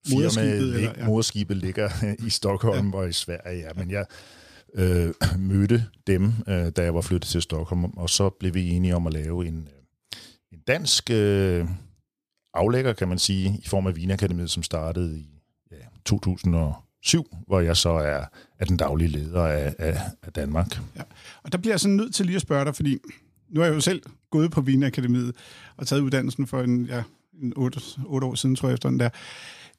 Moderskibet, lig, ja, ja. moderskibet ligger i Stockholm ja. og i Sverige, ja. men jeg øh, mødte dem, øh, da jeg var flyttet til Stockholm, og så blev vi enige om at lave en, øh, en dansk øh, aflægger, kan man sige, i form af Vinakademiet, som startede i ja, 2007, hvor jeg så er, er den daglige leder af, af, af Danmark. Ja. Og der bliver jeg sådan nødt til lige at spørge dig, fordi nu er jeg jo selv gået på Vinakademiet og taget uddannelsen for en 8 ja, år siden, tror jeg, efter den der.